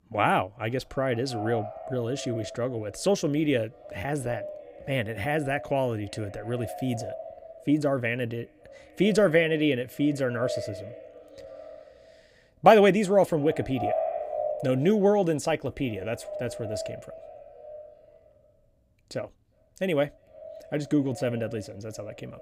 Wow, I guess pride is a real real issue we struggle with. Social media has that, man, it has that quality to it that really feeds it. Feeds our vanity, feeds our vanity and it feeds our narcissism. By the way, these were all from Wikipedia. No New World Encyclopedia. That's that's where this came from. So anyway, I just Googled Seven Deadly Sins. That's how that came